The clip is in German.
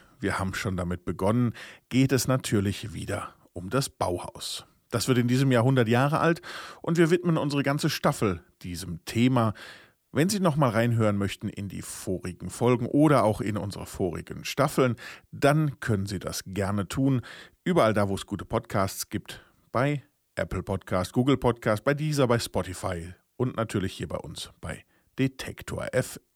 wir haben schon damit begonnen, geht es natürlich wieder um das Bauhaus. Das wird in diesem Jahr 100 Jahre alt und wir widmen unsere ganze Staffel diesem Thema. Wenn Sie nochmal reinhören möchten in die vorigen Folgen oder auch in unsere vorigen Staffeln, dann können Sie das gerne tun. Überall da, wo es gute Podcasts gibt, bei Apple Podcast, Google Podcast, bei dieser, bei Spotify und natürlich hier bei uns bei Detektor